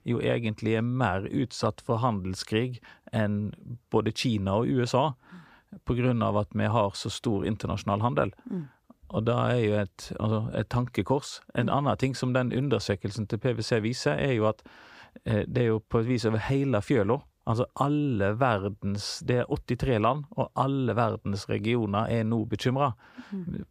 jo egentlig er mer utsatt for handelskrig enn både Kina og USA, pga. at vi har så stor internasjonal handel. Mm. Og da er jo et, altså et tankekors. En annen ting som den undersøkelsen til PwC viser, er jo at det er jo på et vis over hele fjøla. Altså det er 83 land, og alle verdens regioner er nå bekymra. Mm.